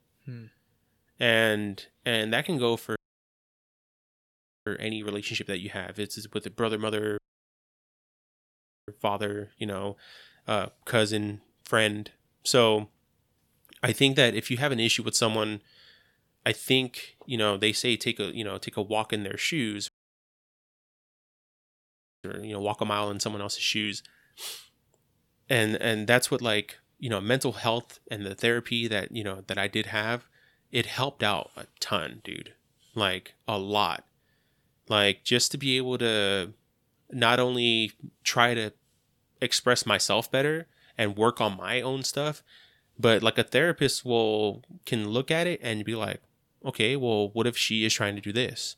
Hmm and and that can go for any relationship that you have it's, it's with a brother, mother, father, you know, uh cousin, friend. So I think that if you have an issue with someone I think, you know, they say take a, you know, take a walk in their shoes or you know, walk a mile in someone else's shoes. And and that's what like, you know, mental health and the therapy that, you know, that I did have, it helped out a ton, dude. Like a lot. Like just to be able to not only try to express myself better and work on my own stuff but like a therapist will can look at it and be like okay well what if she is trying to do this